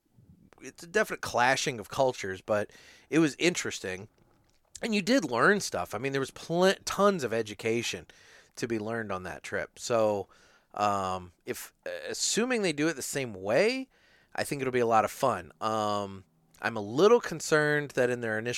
it's a definite clashing of cultures but it was interesting and you did learn stuff i mean there was pl- tons of education. To be learned on that trip. So, um, if assuming they do it the same way, I think it'll be a lot of fun. Um, I'm a little concerned that in their